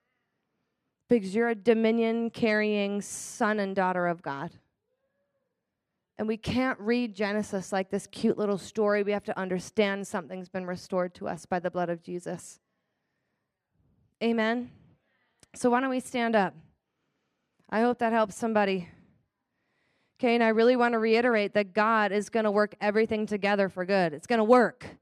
Because you're a dominion carrying son and daughter of God. And we can't read Genesis like this cute little story. We have to understand something's been restored to us by the blood of Jesus. Amen. So, why don't we stand up? I hope that helps somebody. Okay, and I really want to reiterate that God is going to work everything together for good. It's going to work.